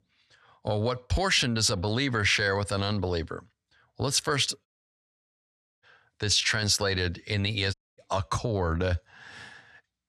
or what portion does a believer share with an unbeliever? Well, let's first that's translated in the ESV, accord.